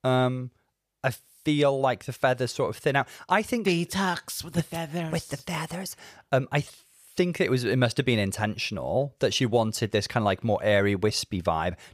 Um, I feel like the feathers sort of thin out. I think... Detox with the feathers. With the feathers. Um, I think think it was it must have been intentional that she wanted this kind of like more airy wispy vibe